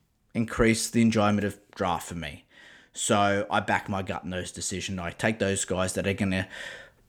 increase the enjoyment of draft for me. So I back my gut in those decisions. I take those guys that are going to